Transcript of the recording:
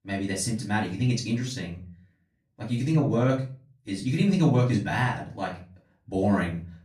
maybe they're symptomatic. You think it's interesting. Like, you can think a work is, you can even think a work is bad, like, boring,